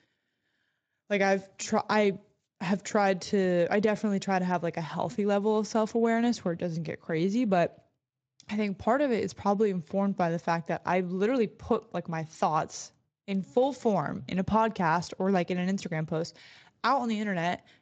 like I've tried, I have tried to I definitely try to have like a healthy level of self-awareness where it doesn't get crazy, but i think part of it is probably informed by the fact that i've literally put like my thoughts in full form in a podcast or like in an instagram post out on the internet